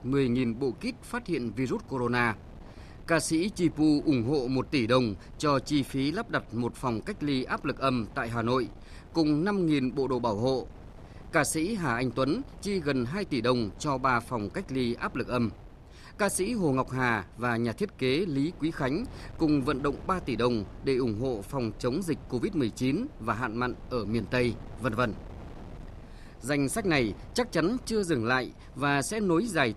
10.000 bộ kit phát hiện virus corona ca sĩ Chi Pu ủng hộ 1 tỷ đồng cho chi phí lắp đặt một phòng cách ly áp lực âm tại Hà Nội, cùng 5.000 bộ đồ bảo hộ. Ca sĩ Hà Anh Tuấn chi gần 2 tỷ đồng cho 3 phòng cách ly áp lực âm. Ca sĩ Hồ Ngọc Hà và nhà thiết kế Lý Quý Khánh cùng vận động 3 tỷ đồng để ủng hộ phòng chống dịch COVID-19 và hạn mặn ở miền Tây, vân vân danh sách này chắc chắn chưa dừng lại và sẽ nối dài